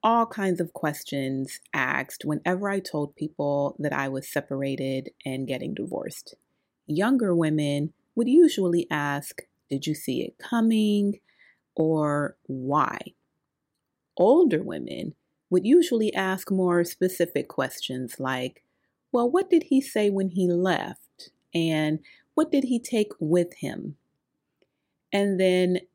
all kinds of questions asked whenever I told people that I was separated and getting divorced. Younger women would usually ask, Did you see it coming? or Why? Older women would usually ask more specific questions like, Well, what did he say when he left? and What did he take with him? And then